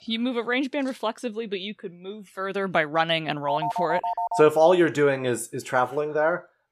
you move a range band reflexively but you could move further by running and rolling for it so if all you're doing is is traveling there